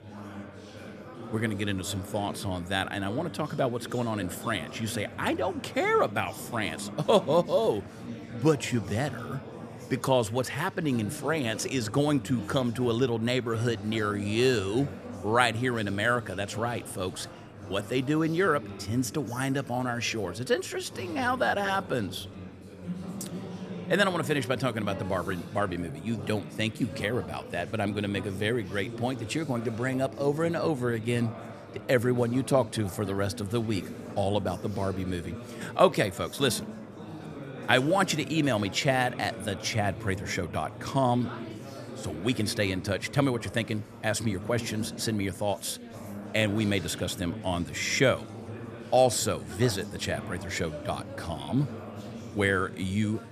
We're going to get into some thoughts on that. And I want to talk about what's going on in France. You say, I don't care about France. Oh, oh, oh. but you better, because what's happening in France is going to come to a little neighborhood near you right here in America. That's right, folks. What they do in Europe tends to wind up on our shores. It's interesting how that happens and then i want to finish by talking about the barbie, barbie movie you don't think you care about that but i'm going to make a very great point that you're going to bring up over and over again to everyone you talk to for the rest of the week all about the barbie movie okay folks listen i want you to email me chad at the com, so we can stay in touch tell me what you're thinking ask me your questions send me your thoughts and we may discuss them on the show also visit com. Where you